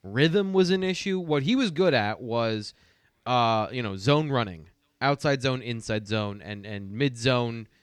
rhythm was an issue what he was good at was uh, you know zone running outside zone inside zone and and mid zone